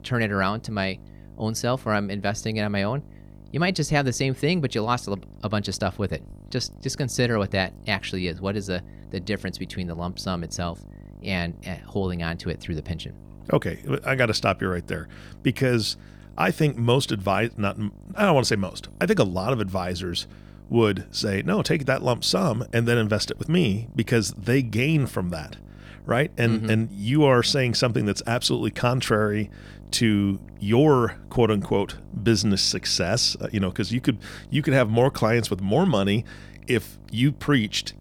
turn it around to my own self or I'm investing it on my own? You might just have the same thing, but you lost a, l- a bunch of stuff with it. Just, just consider what that actually is. What is the, the difference between the lump sum itself? and holding on to it through the pension. Okay, I got to stop you right there because I think most advise not I don't want to say most. I think a lot of advisors would say, "No, take that lump sum and then invest it with me because they gain from that." Right? And mm-hmm. and you are yeah. saying something that's absolutely contrary to your "quote unquote" business success, uh, you know, cuz you could you could have more clients with more money if you preached,